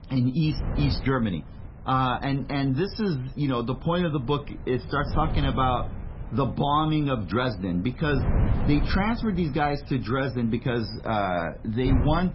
in east east germany uh, and and this is you know the point of the book it starts talking about the bombing of dresden because they transferred these guys to Dresden because uh, they want